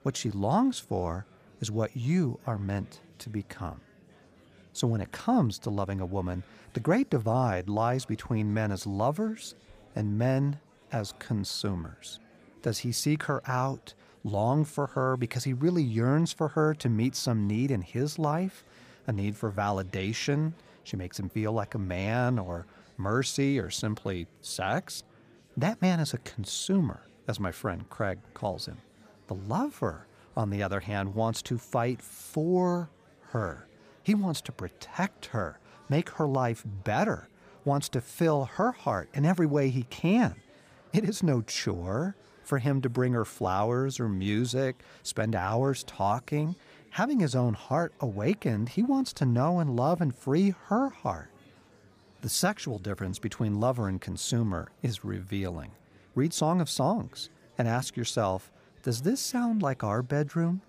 What she longs for is what you are meant to become. So, when it comes to loving a woman, the great divide lies between men as lovers and men as consumers. Does he seek her out, long for her because he really yearns for her to meet some need in his life, a need for validation? She makes him feel like a man or mercy or simply sex. That man is a consumer, as my friend Craig calls him. The lover, on the other hand, wants to fight for her. He wants to protect her, make her life better, wants to fill her heart in every way he can. It is no chore for him to bring her flowers or music, spend hours talking. Having his own heart awakened, he wants to know and love and free her heart. The sexual difference between lover and consumer is revealing. Read Song of Songs and ask yourself Does this sound like our bedroom?